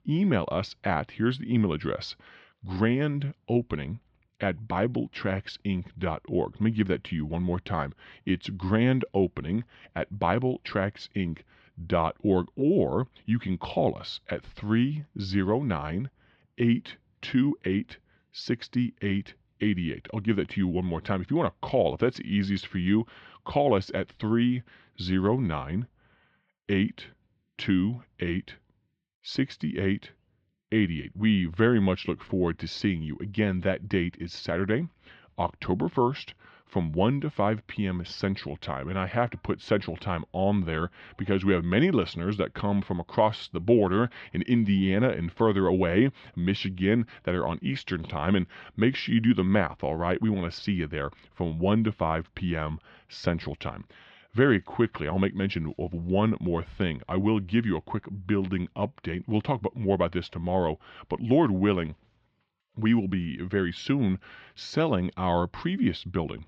email us at here's the email address grandopening at bibletracksinc.org let me give that to you one more time it's grandopening at bibletracksinc.org or you can call us at 309-828- 88. I'll give that to you one more time. If you want to call, if that's the easiest for you, call us at 309 828 6888. We very much look forward to seeing you. Again, that date is Saturday. October 1st from 1 to 5 p.m. Central Time. And I have to put Central Time on there because we have many listeners that come from across the border in Indiana and further away, Michigan, that are on Eastern Time. And make sure you do the math, all right? We want to see you there from 1 to 5 p.m. Central Time. Very quickly, I'll make mention of one more thing. I will give you a quick building update. We'll talk about more about this tomorrow, but Lord willing, we will be very soon selling our previous building